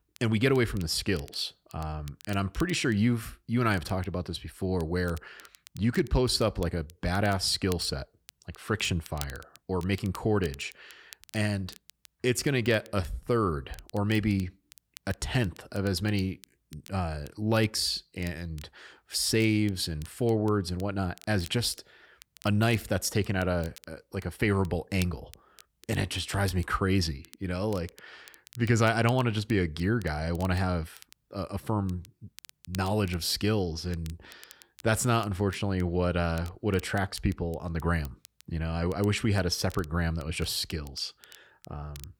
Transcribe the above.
And we get away from the skills. Um, and I'm pretty sure you've you and I have talked about this before, where you could post up like a badass skill set like friction fire or making cordage, and it's gonna get a third or maybe a tenth of as many uh, likes and saves and forwards and whatnot as just a knife that's taken at a, a like a favorable angle. And it just drives me crazy, you know, like because I, I don't want to just be a gear guy i want to have a, a firm knowledge of skills and that's not unfortunately what uh, what attracts people on the gram you know I, I wish we had a separate gram that was just skills um,